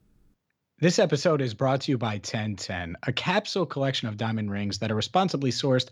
This episode is brought to you by 1010, a capsule collection of diamond rings that are responsibly sourced,